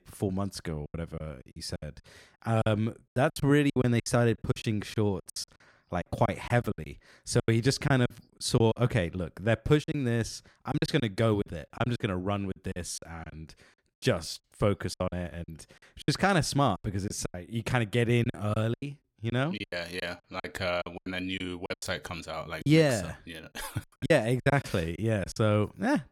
four months ago or whatever he said, um, that's really when they started pushing shorts, like, quite heavily. So he just kind of saw, okay, look, they're pushing this. I'm just going to go with it. I'm just going to run with this and just focus on it. And it's just kind of smart because it's like you kind of get in early. You know? Yeah, yeah. Like uh, when a new website comes out, like yeah, yeah, you know? yeah. Exactly. Yeah. So yeah,